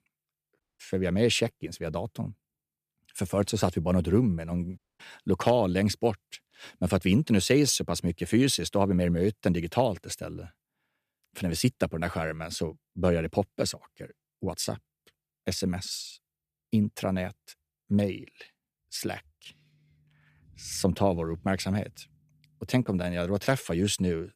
för vi har mer checkins via datorn. För förut så satt vi bara i något rum någon lokal längst bort. Men för att vi inte nu ses så pass mycket fysiskt, då har vi mer möten digitalt istället. För när vi sitter på den här skärmen så börjar det poppa saker. Whatsapp, sms, intranät, mail, slack som tar vår uppmärksamhet. Och tänk om den jag träffar just nu,